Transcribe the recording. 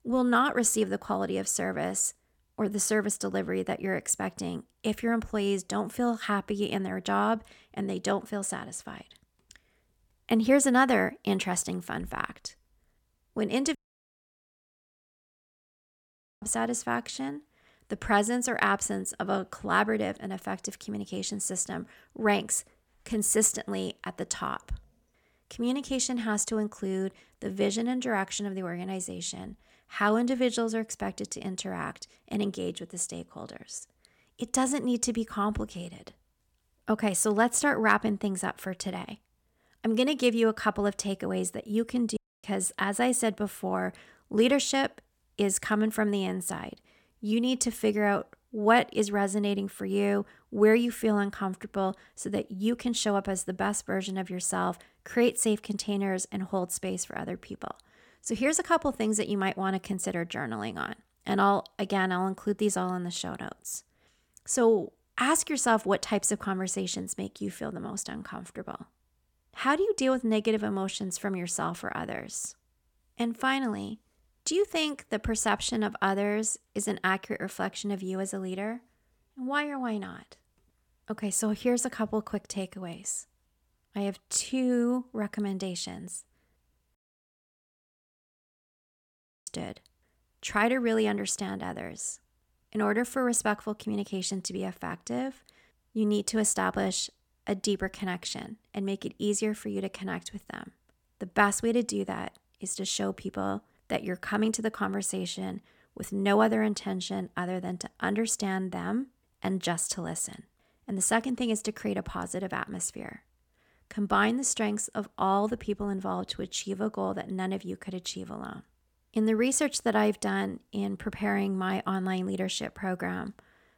will not receive the quality of service. Or the service delivery that you're expecting if your employees don't feel happy in their job and they don't feel satisfied. And here's another interesting fun fact when individuals job satisfaction, the presence or absence of a collaborative and effective communication system ranks consistently at the top. Communication has to include the vision and direction of the organization, how individuals are expected to interact and engage with the stakeholders. It doesn't need to be complicated. Okay, so let's start wrapping things up for today. I'm going to give you a couple of takeaways that you can do because, as I said before, leadership is coming from the inside. You need to figure out what is resonating for you, where you feel uncomfortable, so that you can show up as the best version of yourself, create safe containers, and hold space for other people? So, here's a couple things that you might want to consider journaling on. And I'll again, I'll include these all in the show notes. So, ask yourself what types of conversations make you feel the most uncomfortable. How do you deal with negative emotions from yourself or others? And finally, do you think the perception of others is an accurate reflection of you as a leader and why or why not okay so here's a couple of quick takeaways i have two recommendations understood try to really understand others in order for respectful communication to be effective you need to establish a deeper connection and make it easier for you to connect with them the best way to do that is to show people that you're coming to the conversation with no other intention other than to understand them and just to listen. And the second thing is to create a positive atmosphere. Combine the strengths of all the people involved to achieve a goal that none of you could achieve alone. In the research that I've done in preparing my online leadership program,